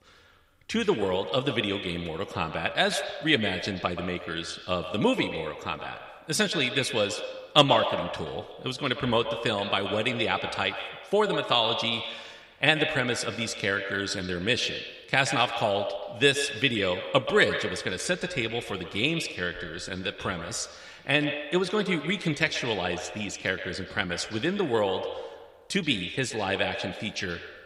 to the world of the video game Mortal Kombat as reimagined by the makers of the movie Mortal Kombat. Essentially, this was a marketing tool it was going to promote the film by whetting the appetite for the mythology and the premise of these characters and their mission casanov called this video a bridge it was going to set the table for the game's characters and the premise and it was going to recontextualize these characters and premise within the world to be his live-action feature